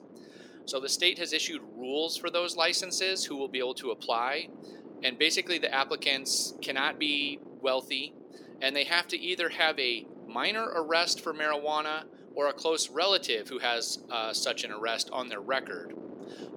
So, the state has issued rules for those licenses who will be able to apply. And basically, the applicants cannot be wealthy and they have to either have a minor arrest for marijuana or a close relative who has uh, such an arrest on their record